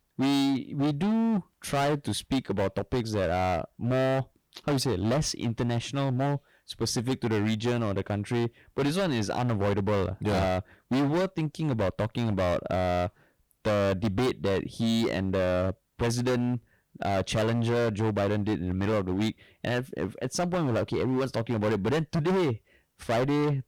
we we do try to speak about topics that are more how you say it, less international, more specific to the region or the country. But this one is unavoidable. Yeah. Uh, we were thinking about talking about uh, the debate that he and the president uh, challenger Joe Biden did in the middle of the week, and at, at some point we're like, okay, everyone's talking about it. But then today, Friday,